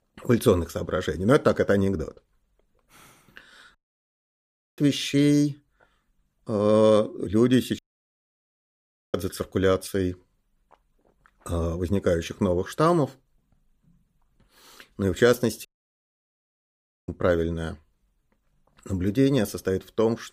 эволюционных соображений. Но это так, это анекдот. серьезных вещей люди сейчас следят за циркуляцией возникающих новых штаммов. Ну и в частности, по-видимому, правильное наблюдение состоит в том,